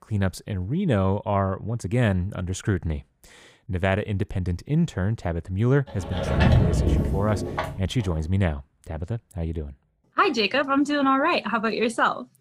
cleanups in Reno are once again under scrutiny. Nevada Independent intern Tabitha Mueller has been tracking this issue for us, and she joins me now. Tabitha, how you doing? Hi Jacob, I'm doing all right. How about yourself?